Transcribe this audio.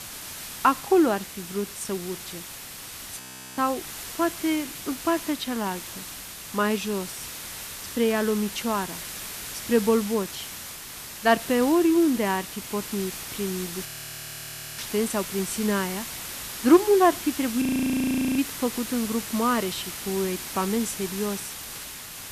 Acolo ar fi vrut să urce, sau poate în partea cealaltă, mai jos, spre Ialomicioara, spre Bolboci. Dar pe oriunde ar fi pornit, prin Bușten sau prin Sinaia, drumul ar fi trebuit făcut în grup mare și cu echipament serios.